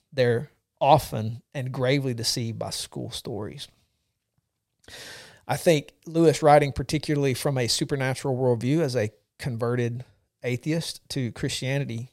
they're often and gravely deceived by school stories." I think Lewis, writing particularly from a supernatural worldview as a converted atheist to Christianity,